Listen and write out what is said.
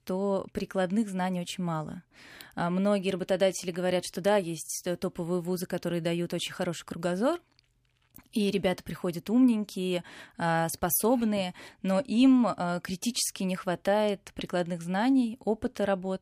прикладных знаний очень мало. А многие работодатели говорят, что да, есть топовые вузы, которые дают очень хороший кругозор. И ребята приходят умненькие, способные, но им критически не хватает прикладных знаний, опыта